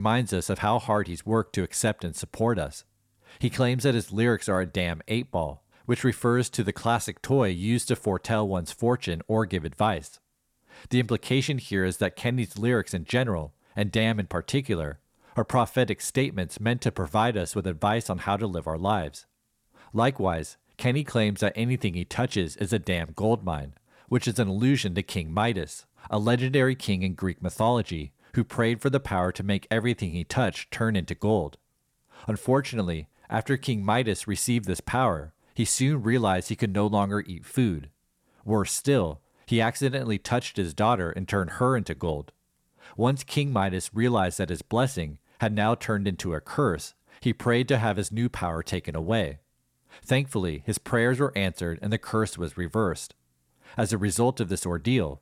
us of how hard he's worked to accept and support us. He claims that his lyrics are a damn eight ball, which refers to the classic toy used to foretell one's fortune or give advice. The implication here is that Kenny's lyrics in general, and damn in particular, are prophetic statements meant to provide us with advice on how to live our lives. Likewise, Kenny claims that anything he touches is a damn gold mine, which is an allusion to King Midas, a legendary king in Greek mythology. Who prayed for the power to make everything he touched turn into gold? Unfortunately, after King Midas received this power, he soon realized he could no longer eat food. Worse still, he accidentally touched his daughter and turned her into gold. Once King Midas realized that his blessing had now turned into a curse, he prayed to have his new power taken away. Thankfully, his prayers were answered and the curse was reversed. As a result of this ordeal,